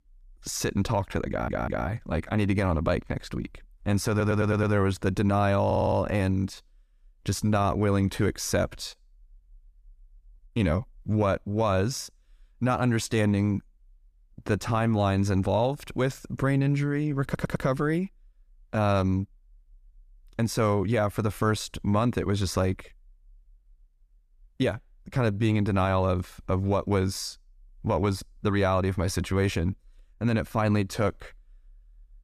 sit and talk to the guy. Like, I need to get on a bike next week. And so there was the denial and just not willing to accept, you know, what was not understanding the timelines involved with brain injury recovery. Um, and so yeah for the first month it was just like yeah kind of being in denial of of what was what was the reality of my situation and then it finally took